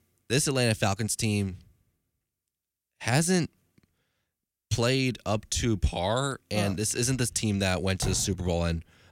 this Atlanta Falcons team hasn't played up to par. And huh. this isn't the team that went to the Super Bowl and